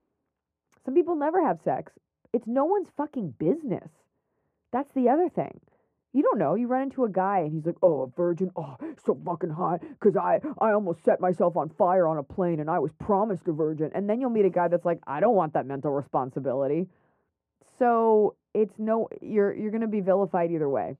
Some people never have sex. It's no one's fucking business. That's the other thing. You don't know, you run into a guy and he's like, oh, a virgin? Oh, so fucking hot, because I, I almost set myself on fire on a plane and I was promised a virgin. And then you'll meet a guy that's like, I don't want that mental responsibility. So it's no you're you're gonna be vilified either way.